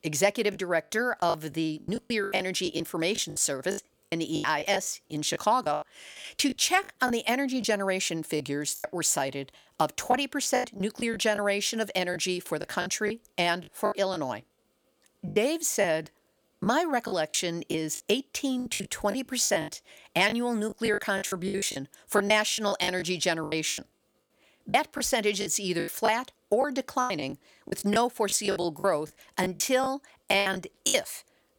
Executive Director of the Nuclear Energy Information Service, NEIS, in Chicago, to check on the energy generation figures that were cited of 20% nuclear generation of energy for the country and for Illinois. Dave said, my recollection is 18 to 20 percent annual nuclear contribution for national energy generation. That percentage is either flat or declining with no foreseeable growth until and if